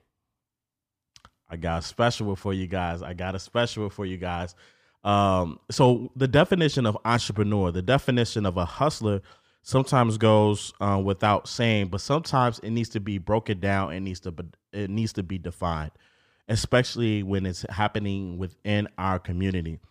i got a special for you guys i got a special for you guys um, so the definition of entrepreneur the definition of a hustler sometimes goes uh, without saying but sometimes it needs to be broken down and needs, needs to be defined especially when it's happening within our community